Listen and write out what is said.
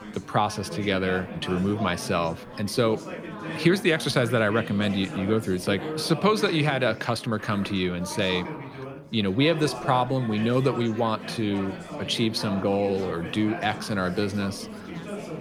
the process together to remove myself. And so here's the exercise that I recommend you you go through. It's like suppose that you had a customer come to you and say, you know, we have this problem. We know that we want to achieve some goal or do X in our business.